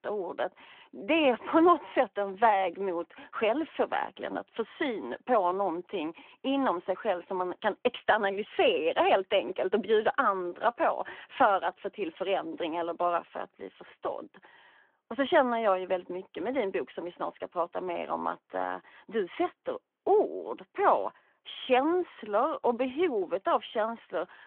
ordet. Det är på något sätt en väg mot självförverkligande, att få syn på någonting inom sig själv som man kan externalisera helt enkelt och bjuda andra på för att få för till förändring eller bara för att bli förstådd. Och så känner jag ju väldigt mycket med din bok som vi snart ska prata mer om att uh, du sätter ord på känslor och behovet av känslor